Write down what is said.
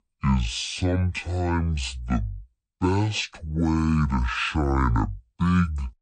is sometimes the best way to shine a big